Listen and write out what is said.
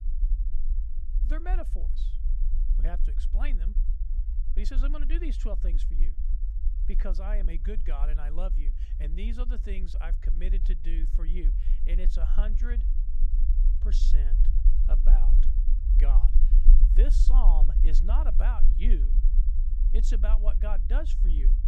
they're metaphors we have to explain them but he says i'm going to do these 12 things for you because i am a good god and i love you and these are the things i've committed to do for you and it's a hundred percent about god this psalm is not about you it's about what god does for you